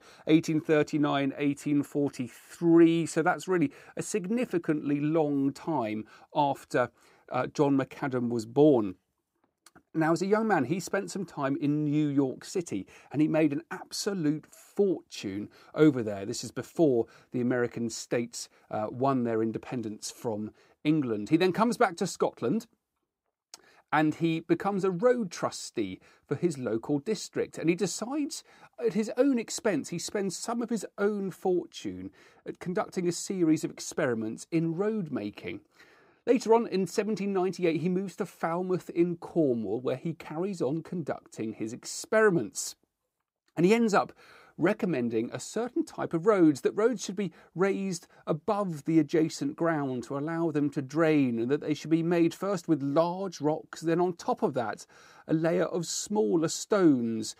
1843. So that's really a significantly long time after uh, John McAdam was born. Now as a young man he spent some time in New York City and he made an absolute fortune over there this is before the American states uh, won their independence from England he then comes back to Scotland and he becomes a road trustee for his local district and he decides at his own expense he spends some of his own fortune at conducting a series of experiments in road making Later on in 1798, he moves to Falmouth in Cornwall, where he carries on conducting his experiments. And he ends up recommending a certain type of roads that roads should be raised above the adjacent ground to allow them to drain, and that they should be made first with large rocks, then on top of that, a layer of smaller stones,